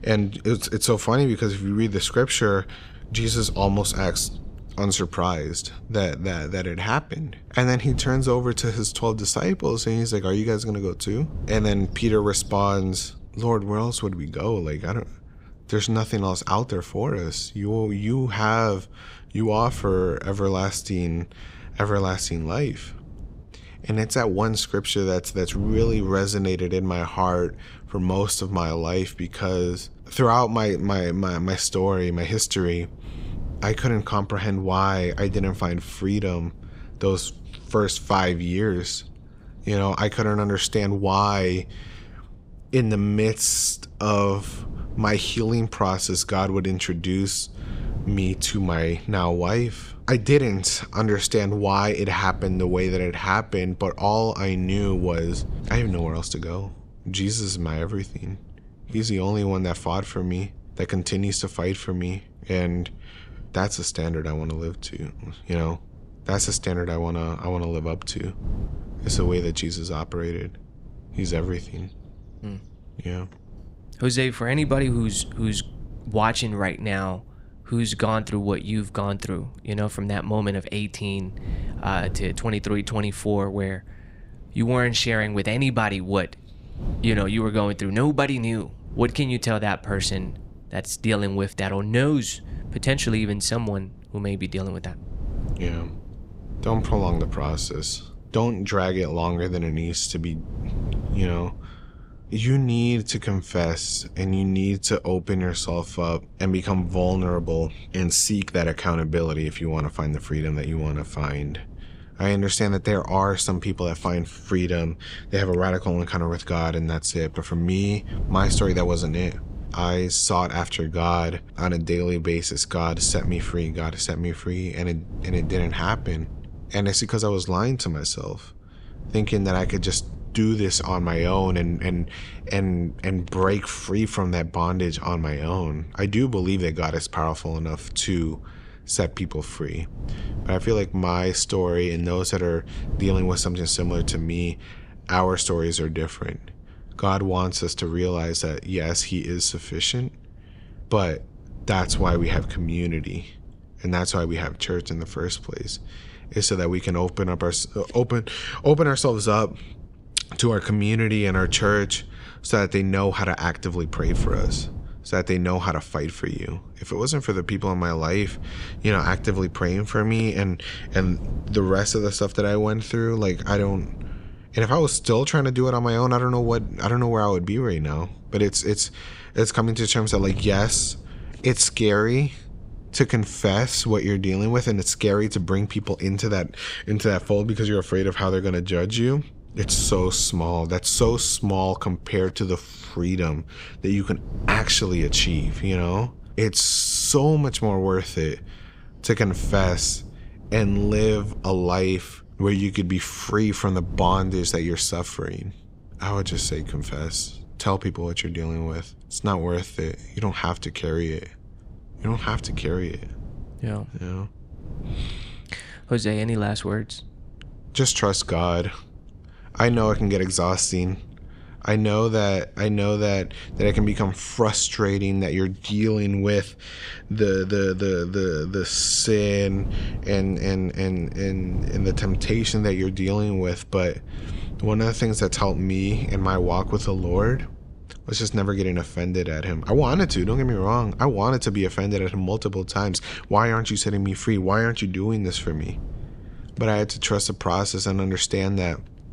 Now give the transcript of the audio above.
And it's it's so funny because if you read the scripture, Jesus almost acts unsurprised that that that it happened and then he turns over to his 12 disciples and he's like are you guys going to go too and then Peter responds lord where else would we go like i don't there's nothing else out there for us you you have you offer everlasting everlasting life and it's that one scripture that's that's really resonated in my heart for most of my life because throughout my my my my story my history i couldn't comprehend why i didn't find freedom those first five years you know i couldn't understand why in the midst of my healing process god would introduce me to my now wife i didn't understand why it happened the way that it happened but all i knew was i have nowhere else to go jesus is my everything he's the only one that fought for me that continues to fight for me and that's a standard I want to live to, you know. That's a standard I wanna I want to live up to. It's the way that Jesus operated. He's everything. Mm. Yeah. Jose, for anybody who's who's watching right now, who's gone through what you've gone through, you know, from that moment of 18 uh, to 23, 24, where you weren't sharing with anybody what you know you were going through. Nobody knew. What can you tell that person that's dealing with that or knows? potentially even someone who may be dealing with that yeah don't prolong the process don't drag it longer than it needs to be you know you need to confess and you need to open yourself up and become vulnerable and seek that accountability if you want to find the freedom that you want to find i understand that there are some people that find freedom they have a radical encounter with god and that's it but for me my story that wasn't it I sought after God on a daily basis. God set me free. God set me free. And it, and it didn't happen. And it's because I was lying to myself, thinking that I could just do this on my own and, and, and, and break free from that bondage on my own. I do believe that God is powerful enough to set people free. But I feel like my story and those that are dealing with something similar to me, our stories are different. God wants us to realize that yes he is sufficient but that's why we have community and that's why we have church in the first place is so that we can open up our open open ourselves up to our community and our church so that they know how to actively pray for us so that they know how to fight for you if it wasn't for the people in my life you know actively praying for me and and the rest of the stuff that I went through like I don't and if I was still trying to do it on my own, I don't know what I don't know where I would be right now. But it's it's it's coming to terms that like yes, it's scary to confess what you're dealing with and it's scary to bring people into that into that fold because you're afraid of how they're going to judge you. It's so small. That's so small compared to the freedom that you can actually achieve, you know? It's so much more worth it to confess and live a life where you could be free from the bondage that you're suffering. I would just say confess. Tell people what you're dealing with. It's not worth it. You don't have to carry it. You don't have to carry it. Yeah. Yeah. Jose, any last words? Just trust God. I know it can get exhausting i know that i know that that it can become frustrating that you're dealing with the the the the, the sin and, and and and and the temptation that you're dealing with but one of the things that's helped me in my walk with the lord was just never getting offended at him i wanted to don't get me wrong i wanted to be offended at him multiple times why aren't you setting me free why aren't you doing this for me but i had to trust the process and understand that